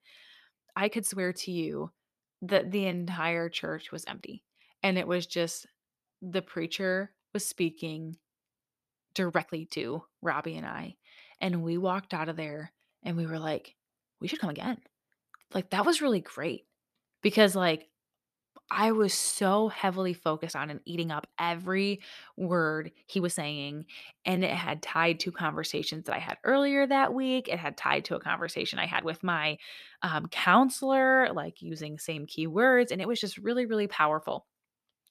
i could swear to you that the entire church was empty and it was just the preacher was speaking directly to robbie and i and we walked out of there and we were like we should come again like that was really great because like i was so heavily focused on and eating up every word he was saying and it had tied to conversations that i had earlier that week it had tied to a conversation i had with my um, counselor like using same keywords and it was just really really powerful